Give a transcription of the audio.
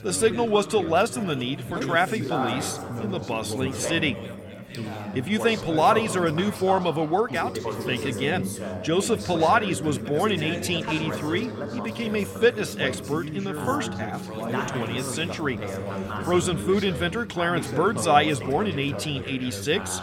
The signal was to lessen the need for traffic police. In the bustling city. If you think Pilates are a new form of a workout, think again. Joseph Pilates was born in 1883. He became a fitness expert in the first half of the 20th century. Frozen food inventor Clarence Birdseye is born in